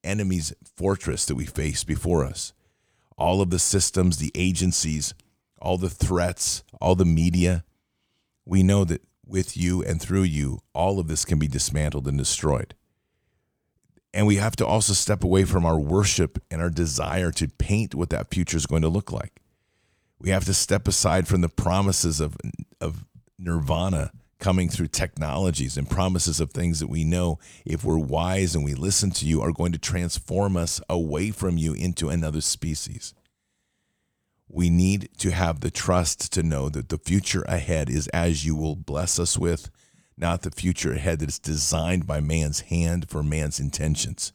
enemy's fortress that we face before us, all of the systems, the agencies, all the threats, all the media, we know that with you and through you, all of this can be dismantled and destroyed. And we have to also step away from our worship and our desire to paint what that future is going to look like. We have to step aside from the promises of, of nirvana coming through technologies and promises of things that we know, if we're wise and we listen to you, are going to transform us away from you into another species. We need to have the trust to know that the future ahead is as you will bless us with. Not the future ahead that is designed by man's hand for man's intentions.